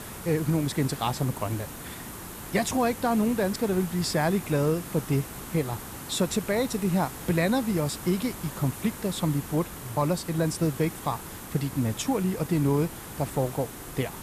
økonomiske interesser med Grønland. Jeg tror ikke, der er nogen danskere, der vil blive særlig glade for det heller. Så tilbage til det her. Blander vi os ikke i konflikter, som vi burde holde os et eller andet sted væk fra, fordi det er naturlige, og det er noget, der foregår der.